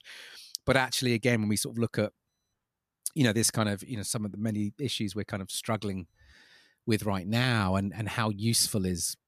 but actually, again, when we sort of look at you know this kind of you know some of the many issues we're kind of struggling. With right now, and and how useful is